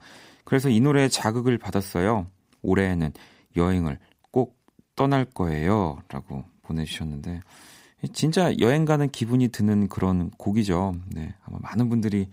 그래서 이노래에 자극을 받았어요. 올해에는 여행을 꼭 떠날 거예요. 라고 보내주셨는데, 진짜 여행가는 기분이 드는 그런 곡이죠. 네, 아마 많은 분들이